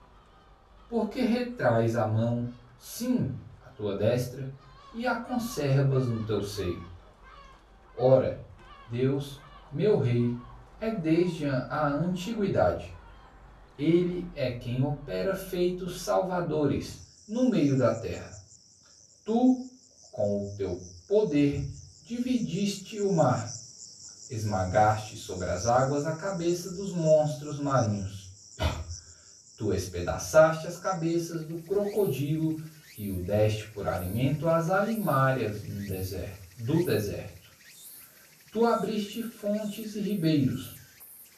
porque retrais a mão, sim, a tua destra, e a conservas no teu seio? Ora, Deus, meu rei, é desde a antiguidade ele é quem opera feitos salvadores no meio da terra. Tu, com o teu poder, dividiste o mar. Esmagaste sobre as águas a cabeça dos monstros marinhos. Tu espedaçaste as cabeças do crocodilo e o deste por alimento às alimárias deserto, do deserto. Tu abriste fontes e ribeiros.